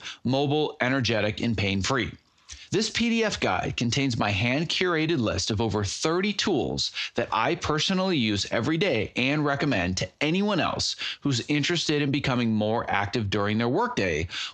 mobile, energetic, and pain free. This PDF guide contains my hand curated list of over 30 tools that I personally use every day and recommend to anyone else who's interested in becoming more active during their workday